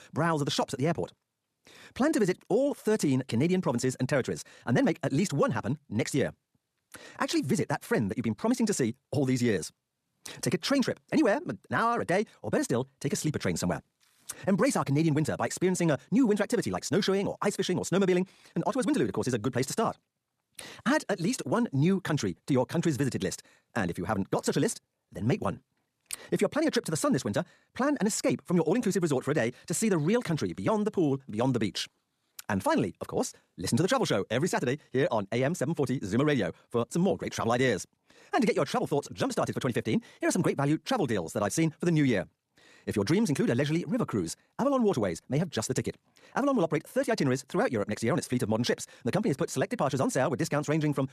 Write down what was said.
browse at the shops at the airport. Plan to visit all 13 Canadian provinces and territories, and then make at least one happen next year. Actually, visit that friend that you've been promising to see all these years. Take a train trip anywhere, an hour, a day, or better still, take a sleeper train somewhere. Embrace our Canadian winter by experiencing a new winter activity like snowshoeing or ice fishing or snowmobiling. And Ottawa's Winterlude, of course, is a good place to start. Add at least one new country to your country's visited list. And if you haven't got such a list, then make one. If you're planning a trip to the sun this winter, Plan an escape from your all inclusive resort for a day to see the real country beyond the pool, beyond the beach. And finally, of course, listen to the travel show every Saturday here on AM 740 Zuma Radio for some more great travel ideas. And to get your travel thoughts jump started for 2015, here are some great value travel deals that I've seen for the new year. If your dreams include a leisurely river cruise, Avalon Waterways may have just the ticket. Avalon will operate 30 itineraries throughout Europe next year on its fleet of modern ships. And the company has put select departures on sale with discounts ranging from